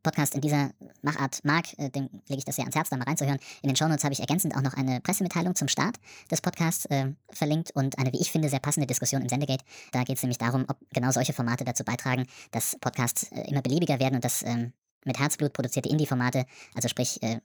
Podcast in dieser Machart mag, dem lege ich das sehr ans Herz, da mal reinzuhören. In den Shownotes habe ich ergänzend auch noch eine Pressemitteilung zum Start des Podcasts Verlinkt und eine, wie ich finde, sehr passende Diskussion im Sendegate. Da geht es nämlich darum, ob genau solche Formate dazu beitragen, dass Podcasts immer beliebiger werden und dass ähm, mit Herzblut produzierte Indie-Formate, also sprich äh,